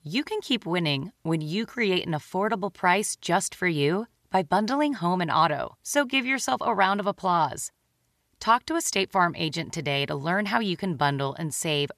you can keep winning when you create an affordable price just for you by bundling home and auto. So give yourself a round of applause. Talk to a State Farm agent today to learn how you can bundle and save